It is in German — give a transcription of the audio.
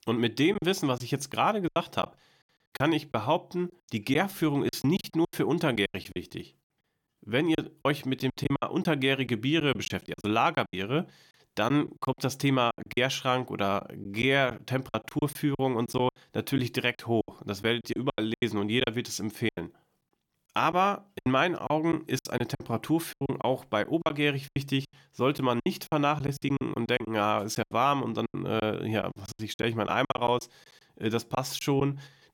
Und mit dem Wissen, was ich jetzt gerade gesagt habe, kann ich behaupten, die Gärführung ist nicht nur für untergärig wichtig. Wenn ihr euch mit dem Thema untergärige Biere beschäftigt, also Lagerbiere, dann kommt das Thema Gärschrank oder Gärtemperaturführung und so natürlich direkt hoch. Das werdet ihr überall lesen und jeder wird es empfehlen. Aber in meinen Augen ist eine Temperaturführung auch bei obergärig wichtig. Sollte man nicht vernachlässigen und denken, ah, ist ja warm und dann, äh, ja, was weiß ich, stelle ich mal einen Eimer raus. Äh, das passt schon.